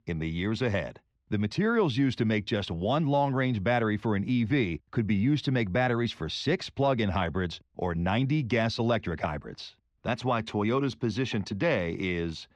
in the years ahead. The materials used to make just one long range battery for an EV could be used to make batteries for six plug in hybrids or 90 gas electric hybrids that's why toyota's position today is